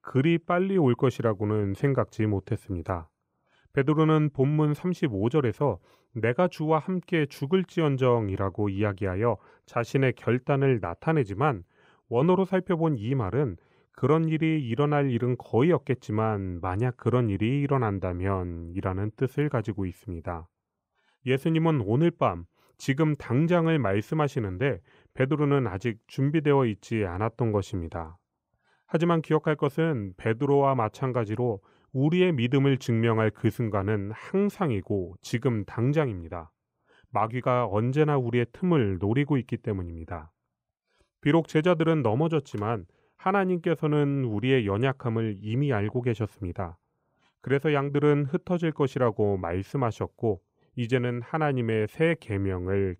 그리 빨리 올 것이라고는 생각지 못했습니다. 베드로는 본문 35절에서 내가 주와 함께 죽을지언정이라고 이야기하여 자신의 결단을 나타내지만 원어로 살펴본 이 말은 그런 일이 일어날 일은 거의 없겠지만 만약 그런 일이 일어난다면 이라는 뜻을 가지고 있습니다. 예수님은 오늘 밤 지금 당장을 말씀하시는데 베드로는 아직 준비되어 있지 않았던 것입니다. 하지만 기억할 것은 베드로와 마찬가지로 우리의 믿음을 증명할 그 순간은 항상이고 지금 당장입니다. 마귀가 언제나 우리의 틈을 노리고 있기 때문입니다. 비록 제자들은 넘어졌지만 하나님께서는 우리의 연약함을 이미 알고 계셨습니다. 그래서 양들은 흩어질 것이라고 말씀하셨고 이제는 하나님의 새 계명을